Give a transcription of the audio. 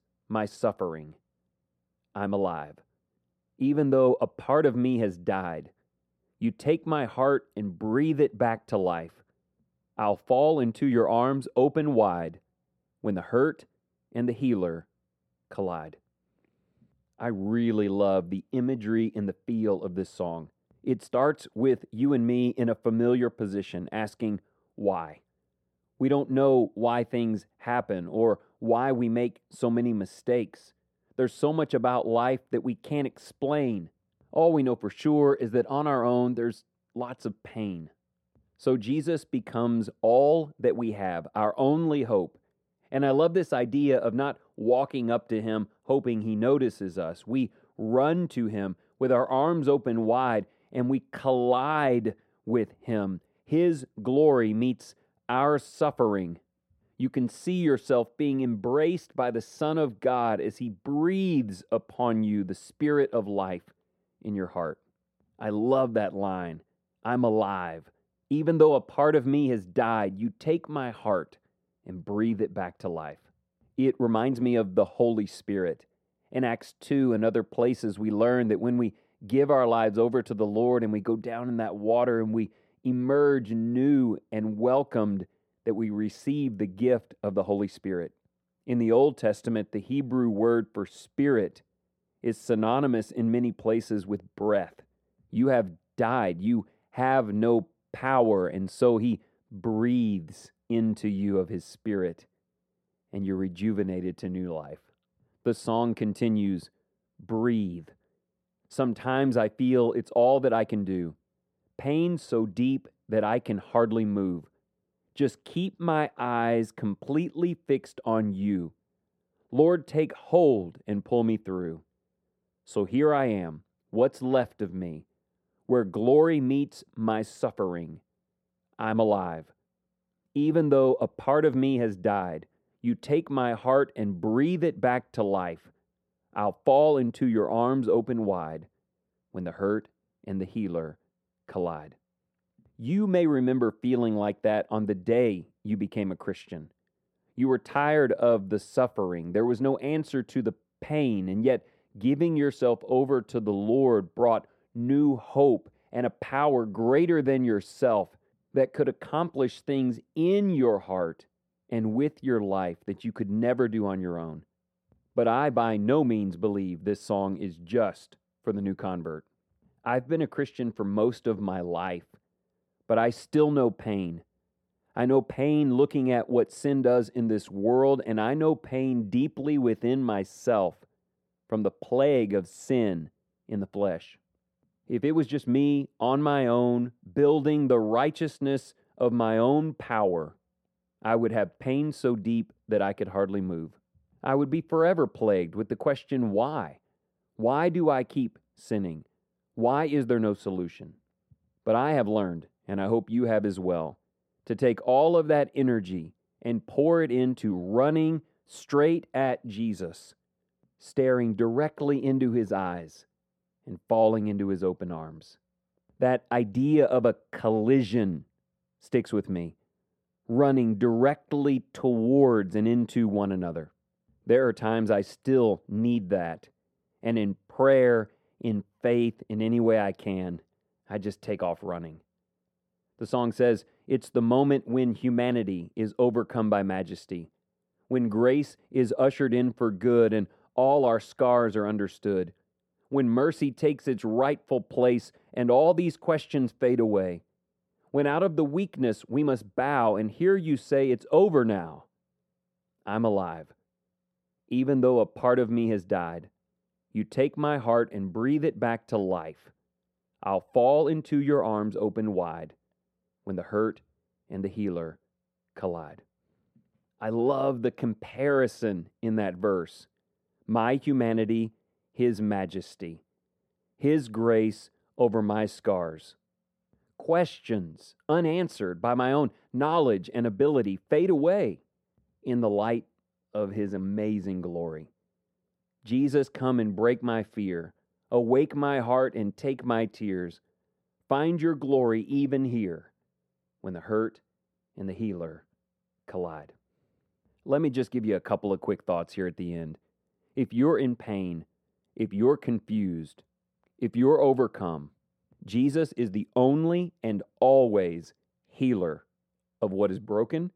my suffering. I'm alive, even though a part of me has died. You take my heart and breathe it back to life. I'll fall into your arms open wide when the hurt and the healer collide. I really love the imagery and the feel of this song. It starts with you and me in a familiar position, asking why. We don't know why things happen or why we make so many mistakes. There's so much about life that we can't explain. All we know for sure is that on our own there's lots of pain. So Jesus becomes all that we have, our only hope. And I love this idea of not walking up to him. Hoping he notices us. We run to him with our arms open wide and we collide with him. His glory meets our suffering. You can see yourself being embraced by the Son of God as he breathes upon you the spirit of life in your heart. I love that line I'm alive. Even though a part of me has died, you take my heart and breathe it back to life. It reminds me of the Holy Spirit. In Acts 2 and other places, we learn that when we give our lives over to the Lord and we go down in that water and we emerge new and welcomed, that we receive the gift of the Holy Spirit. In the Old Testament, the Hebrew word for spirit is synonymous in many places with breath. You have died, you have no power, and so He breathes into you of His Spirit. And you're rejuvenated to new life. The song continues Breathe. Sometimes I feel it's all that I can do, pain so deep that I can hardly move. Just keep my eyes completely fixed on you. Lord, take hold and pull me through. So here I am, what's left of me, where glory meets my suffering. I'm alive. Even though a part of me has died, You take my heart and breathe it back to life. I'll fall into your arms open wide when the hurt and the healer collide. You may remember feeling like that on the day you became a Christian. You were tired of the suffering, there was no answer to the pain, and yet giving yourself over to the Lord brought new hope and a power greater than yourself that could accomplish things in your heart. And with your life that you could never do on your own. But I by no means believe this song is just for the new convert. I've been a Christian for most of my life, but I still know pain. I know pain looking at what sin does in this world, and I know pain deeply within myself from the plague of sin in the flesh. If it was just me on my own building the righteousness of my own power, I would have pain so deep that I could hardly move. I would be forever plagued with the question, Why? Why do I keep sinning? Why is there no solution? But I have learned, and I hope you have as well, to take all of that energy and pour it into running straight at Jesus, staring directly into his eyes and falling into his open arms. That idea of a collision sticks with me. Running directly towards and into one another. There are times I still need that. And in prayer, in faith, in any way I can, I just take off running. The song says it's the moment when humanity is overcome by majesty, when grace is ushered in for good and all our scars are understood, when mercy takes its rightful place and all these questions fade away. When out of the weakness we must bow and hear you say it's over now. I'm alive, even though a part of me has died. You take my heart and breathe it back to life. I'll fall into your arms open wide when the hurt and the healer collide. I love the comparison in that verse my humanity, his majesty, his grace over my scars. Questions unanswered by my own knowledge and ability fade away in the light of his amazing glory. Jesus, come and break my fear, awake my heart and take my tears. Find your glory even here when the hurt and the healer collide. Let me just give you a couple of quick thoughts here at the end. If you're in pain, if you're confused, if you're overcome, Jesus is the only and always healer of what is broken